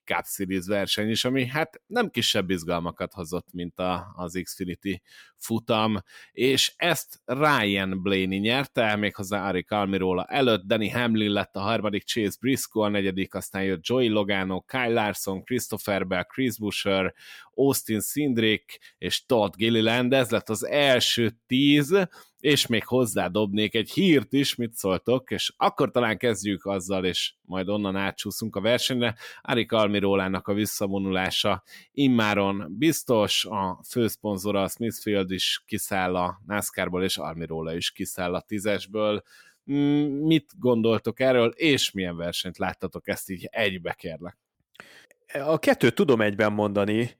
capszilis verseny is, ami hát nem kisebb izgalmakat hozott, mint az Xfinity futam, és ezt Ryan Blaney nyerte, méghozzá Ari Kalmi róla előtt, Danny Hamlin lett a harmadik, Chase Briscoe a negyedik, aztán jött Joey Logano, Kyle Larson, Christopher Bell, Chris Buescher, Austin Sindrick és Todd Gilliland, ez lett az első tíz és még hozzá dobnék egy hírt is, mit szóltok, és akkor talán kezdjük azzal, és majd onnan átsúszunk a versenyre. Erik Almirólának a visszavonulása. Imáron biztos a főszponzora, Smithfield is kiszáll a NASCAR-ból, és Almiróla is kiszáll a tízesből. Mit gondoltok erről, és milyen versenyt láttatok? Ezt így egybe kérlek. A kettőt tudom egyben mondani.